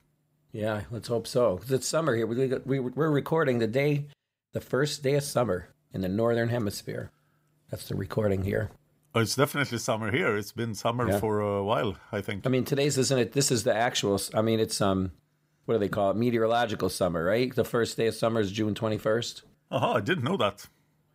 Yeah, let's hope so. It's summer here. We, we, we're we recording the day, the first day of summer in the Northern Hemisphere. That's the recording here. Oh, it's definitely summer here. It's been summer yeah. for a while, I think. I mean, today's, isn't it? This is the actual, I mean, it's, um, what do they call it? Meteorological summer, right? The first day of summer is June 21st. Uh uh-huh, I didn't know that.